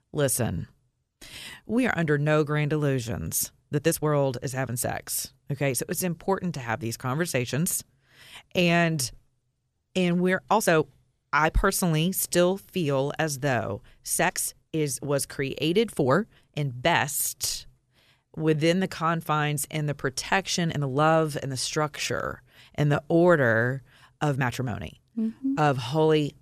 listen, we are under no grand illusions that this world is having sex okay so it's important to have these conversations and and we're also i personally still feel as though sex is was created for and best within the confines and the protection and the love and the structure and the order of matrimony mm-hmm. of holy